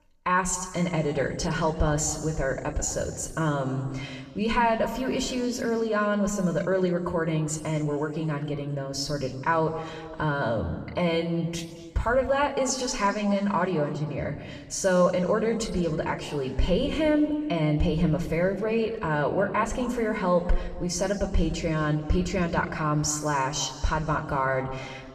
asked an editor to help us with our episodes. Um, we had a few issues early on with some of the early recordings, and we're working on getting those sorted out. Um, and Part of that is just having an audio engineer. So, in order to be able to actually pay him and pay him a fair rate, uh, we're asking for your help. We've set up a Patreon, Patreon.com/slashPodvanguard, slash